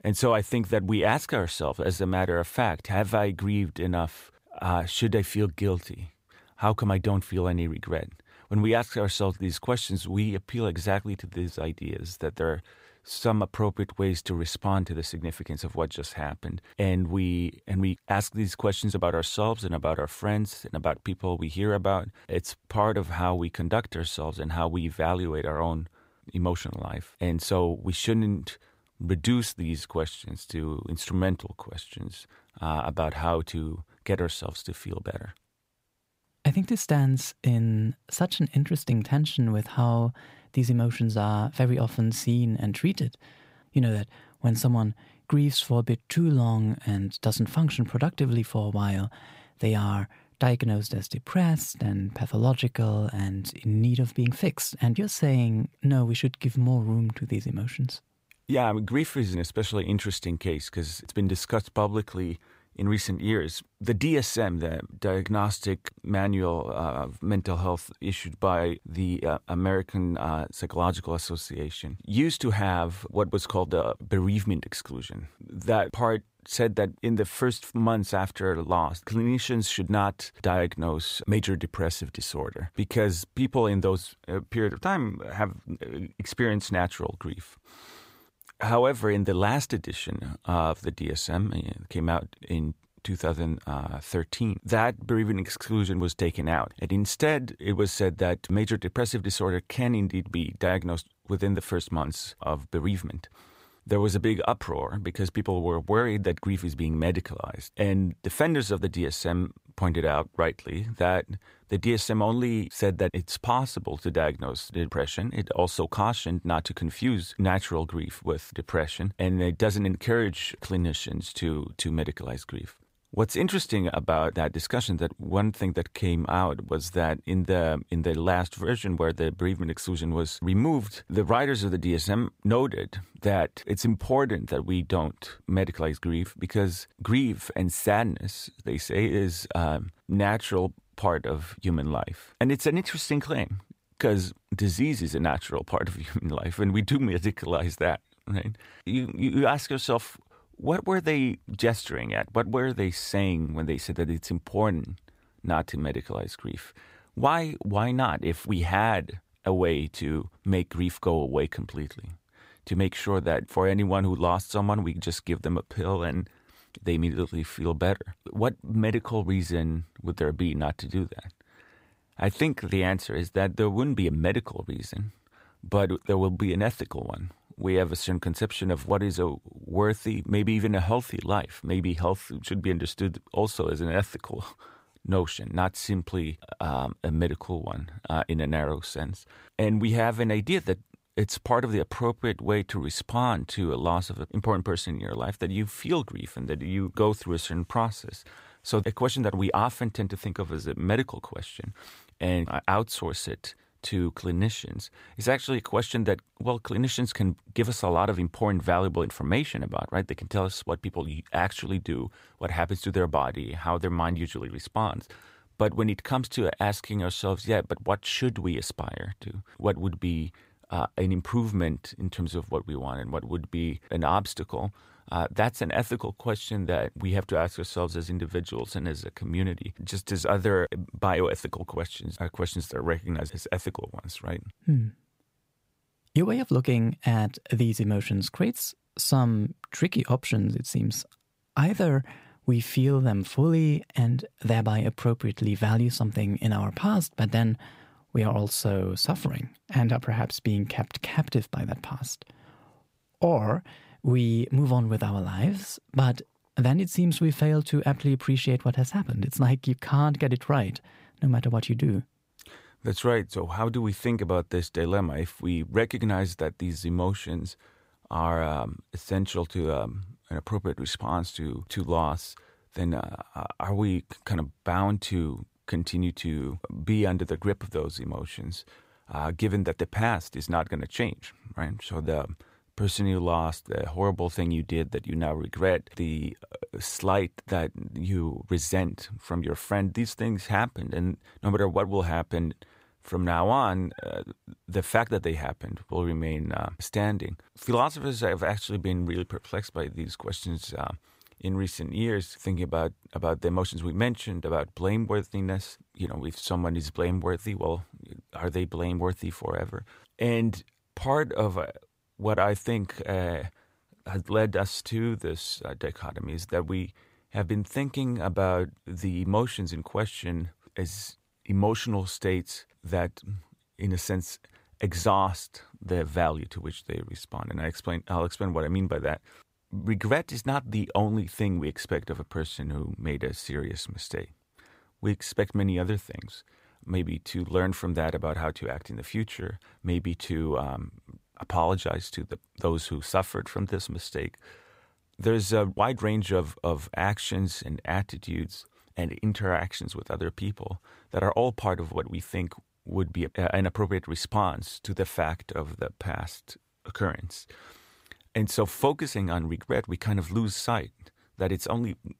And so I think that we ask ourselves, as a matter of fact, have I grieved enough? Uh, should I feel guilty? How come I don't feel any regret? When we ask ourselves these questions, we appeal exactly to these ideas that there are some appropriate ways to respond to the significance of what just happened. And we, and we ask these questions about ourselves and about our friends and about people we hear about. It's part of how we conduct ourselves and how we evaluate our own emotional life. And so we shouldn't reduce these questions to instrumental questions uh, about how to get ourselves to feel better. I think this stands in such an interesting tension with how these emotions are very often seen and treated. You know, that when someone grieves for a bit too long and doesn't function productively for a while, they are diagnosed as depressed and pathological and in need of being fixed. And you're saying, no, we should give more room to these emotions. Yeah, I mean, grief is an especially interesting case because it's been discussed publicly. In recent years, the DSM, the Diagnostic Manual of Mental Health, issued by the American Psychological Association, used to have what was called the bereavement exclusion. That part said that in the first months after loss, clinicians should not diagnose major depressive disorder because people in those period of time have experienced natural grief. However, in the last edition of the DSM, it came out in 2013, that bereavement exclusion was taken out. And instead, it was said that major depressive disorder can indeed be diagnosed within the first months of bereavement. There was a big uproar because people were worried that grief is being medicalized. And defenders of the DSM pointed out, rightly, that the DSM only said that it's possible to diagnose depression. It also cautioned not to confuse natural grief with depression, and it doesn't encourage clinicians to, to medicalize grief. What's interesting about that discussion, that one thing that came out was that in the, in the last version where the bereavement exclusion was removed, the writers of the DSM noted that it's important that we don't medicalize grief because grief and sadness, they say is a natural part of human life, and it's an interesting claim because disease is a natural part of human life, and we do medicalize that right you You ask yourself. What were they gesturing at? What were they saying when they said that it's important not to medicalize grief? Why, why not if we had a way to make grief go away completely? To make sure that for anyone who lost someone, we just give them a pill and they immediately feel better. What medical reason would there be not to do that? I think the answer is that there wouldn't be a medical reason, but there will be an ethical one. We have a certain conception of what is a worthy, maybe even a healthy life. Maybe health should be understood also as an ethical notion, not simply um, a medical one uh, in a narrow sense. And we have an idea that it's part of the appropriate way to respond to a loss of an important person in your life that you feel grief and that you go through a certain process. So, a question that we often tend to think of as a medical question and outsource it. To clinicians, it's actually a question that, well, clinicians can give us a lot of important, valuable information about, right? They can tell us what people actually do, what happens to their body, how their mind usually responds. But when it comes to asking ourselves, yeah, but what should we aspire to? What would be uh, an improvement in terms of what we want and what would be an obstacle. Uh, that's an ethical question that we have to ask ourselves as individuals and as a community, just as other bioethical questions are questions that are recognized as ethical ones, right? Hmm. Your way of looking at these emotions creates some tricky options, it seems. Either we feel them fully and thereby appropriately value something in our past, but then we are also suffering and are perhaps being kept captive by that past. Or we move on with our lives, but then it seems we fail to aptly appreciate what has happened. It's like you can't get it right no matter what you do. That's right. So, how do we think about this dilemma? If we recognize that these emotions are um, essential to um, an appropriate response to, to loss, then uh, are we kind of bound to? continue to be under the grip of those emotions uh, given that the past is not going to change right so the person you lost the horrible thing you did that you now regret the slight that you resent from your friend these things happened and no matter what will happen from now on uh, the fact that they happened will remain uh, standing philosophers have actually been really perplexed by these questions uh, in recent years, thinking about, about the emotions we mentioned, about blameworthiness. You know, if someone is blameworthy, well, are they blameworthy forever? And part of what I think uh, has led us to this uh, dichotomy is that we have been thinking about the emotions in question as emotional states that, in a sense, exhaust the value to which they respond. And I explain, I'll explain what I mean by that. Regret is not the only thing we expect of a person who made a serious mistake. We expect many other things. Maybe to learn from that about how to act in the future, maybe to um, apologize to the, those who suffered from this mistake. There's a wide range of, of actions and attitudes and interactions with other people that are all part of what we think would be an appropriate response to the fact of the past occurrence. And so, focusing on regret, we kind of lose sight that it's only